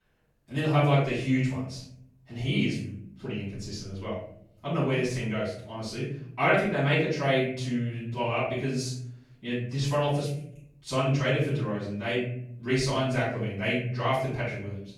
And then he'll have like the huge ones. And he is pretty inconsistent as well. I don't know where this team goes, honestly. I don't think they make a trade to blow it up because you know this front office signed and traded for DeRozan. they Resigned Zach Levine. They drafted Patrick Williams.